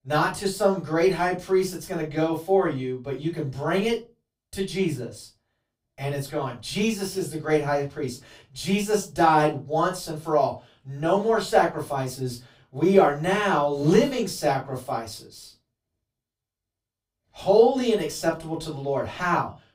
not to some great high priest that's going to go for you, but you can bring it to Jesus. And it's gone. Jesus is the great high priest. Jesus died once and for all. No more sacrifices. We are now living sacrifices. Holy and acceptable to the Lord. How?